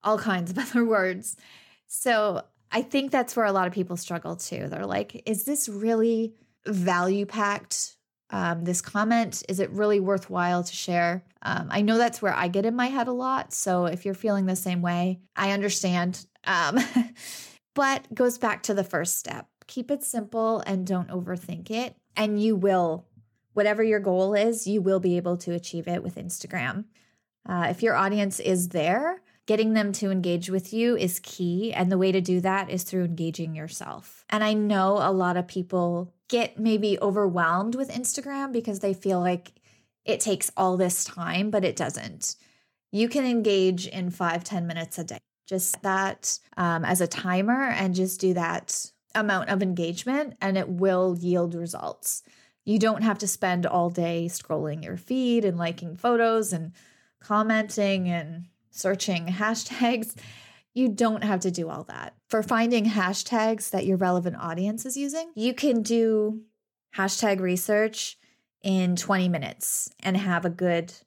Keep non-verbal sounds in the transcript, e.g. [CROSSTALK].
all kinds of other words. So I think that's where a lot of people struggle too. They're like, is this really value packed? Um, This comment, is it really worthwhile to share? Um, I know that's where I get in my head a lot. So if you're feeling the same way, I understand. Um, [LAUGHS] But goes back to the first step keep it simple and don't overthink it. And you will, whatever your goal is, you will be able to achieve it with Instagram. Uh, If your audience is there, Getting them to engage with you is key. And the way to do that is through engaging yourself. And I know a lot of people get maybe overwhelmed with Instagram because they feel like it takes all this time, but it doesn't. You can engage in five, 10 minutes a day. Just that um, as a timer and just do that amount of engagement and it will yield results. You don't have to spend all day scrolling your feed and liking photos and commenting and. Searching hashtags, you don't have to do all that. For finding hashtags that your relevant audience is using, you can do hashtag research in 20 minutes and have a good